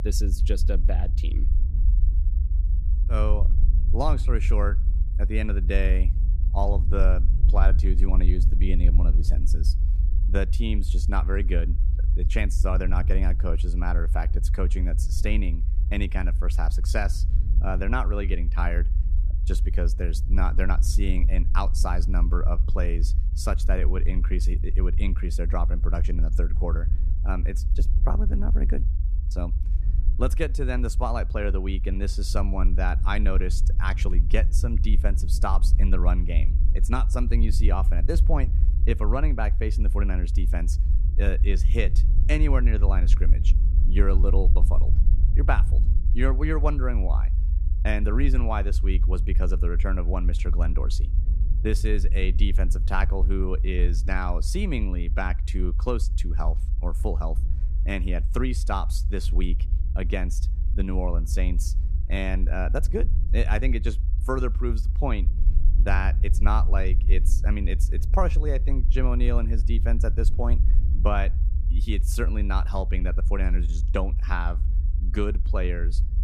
this is just a bad team. So, long story short, at the end of the day, all of the platitudes you want to use at the beginning of one of these sentences. The team's just not very good. The chances are they're not getting out of coach. As a matter of fact, it's coaching that's sustaining any kind of first half success. Uh, they're not really getting tired, just because there's not they're not seeing an outsized number of plays such that it would increase it would increase their drop in production in the third quarter. Um, it's just probably they're not very good. So. Let's get to then the spotlight player of the week and this is someone that I noticed actually get some defensive stops in the run game. It's not something you see often at this point. If a running back facing the 49ers' defense uh, is hit anywhere near the line of scrimmage, you're a little befuddled. You're baffled. You're you're wondering why. And the reason why this week was because of the return of one Mr. Glenn Dorsey. This is a defensive tackle who is now seemingly back to close to health or full health and he had 3 stops this week against the new Orleans saints. And, uh, that's good. I think it just further proves the point that it's not like it's, I mean, it's, it's partially, I think Jim O'Neill and his defense at this point, but he, it's certainly not helping that the 49ers just don't have good players